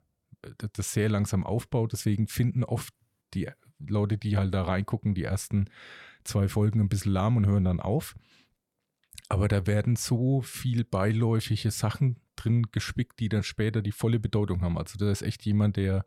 das sehr langsam aufbaut. Deswegen finden oft die Leute, die halt da reingucken, die ersten zwei Folgen ein bisschen lahm und hören dann auf. Aber da werden so viel beiläufige Sachen drin gespickt, die dann später die volle Bedeutung haben. Also, da ist echt jemand, der